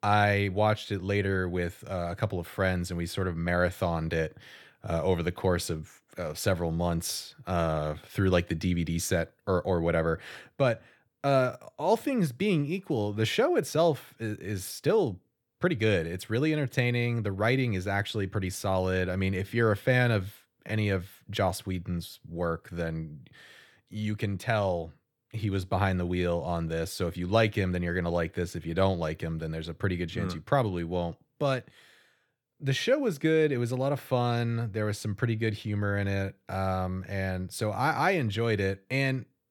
I watched it later with uh, a couple of friends, and we sort of marathoned it. Uh, over the course of uh, several months, uh, through like the DVD set or or whatever, but uh, all things being equal, the show itself is, is still pretty good. It's really entertaining. The writing is actually pretty solid. I mean, if you're a fan of any of Joss Whedon's work, then you can tell he was behind the wheel on this. So if you like him, then you're going to like this. If you don't like him, then there's a pretty good chance mm-hmm. you probably won't. But the show was good. It was a lot of fun. There was some pretty good humor in it. Um, and so I, I enjoyed it. And